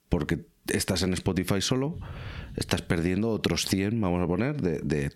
porque estás en Spotify solo, estás perdiendo otros 100, vamos a poner, de, de